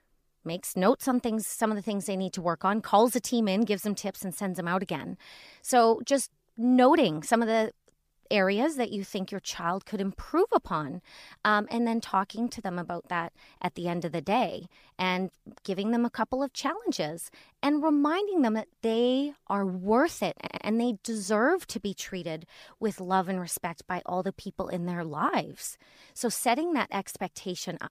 makes notes on things some of the things they need to work on, calls a team in, gives them tips, and sends them out again, so just noting some of the Areas that you think your child could improve upon, um, and then talking to them about that at the end of the day, and giving them a couple of challenges, and reminding them that they are worth it and they deserve to be treated with love and respect by all the people in their lives. So, setting that expectation